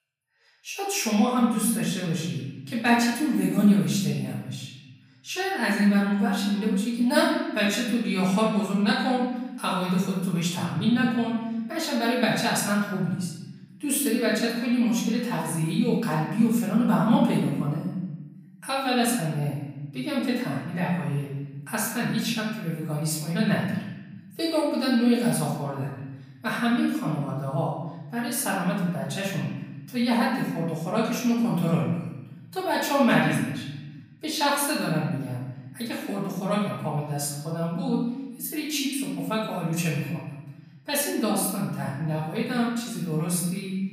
شاید شما هم دوست داشته باشید که بچهتون وگان یا وشتری هم بشه شاید از این ور ور شنیده باشید که نه بچه تو گیاهخوار بزرگ نکن عقاید خودتو بهش تحمیل نکن بچه‌ام برای بچه اصلا خوب نیست دوست داری بچه کلی مشکل تغذیه‌ای و قلبی و فلان و بهمان پیدا کنه اول از همه بگم که تحمیل عقاید اصلا هیچ ربطی به وگانیسم و اینا نداره وگان بودن نوعی غذا خوردن و همه خانواده ها برای سلامت بچهشون تا یه حدی خورد و خوراکشون رو کنترل میکنن تا بچه ها مریض نشه. به شخصه دارم میگم اگه خورد و خوراکم کامل دست خودم بود یه سری چیپس و پفک و آلوچه میخوردم. پس این داستان تحمیل عقایدم چیز درستی